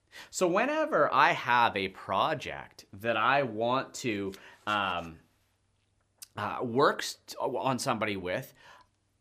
So, whenever I have a project that I want to um, uh, work st- on somebody with,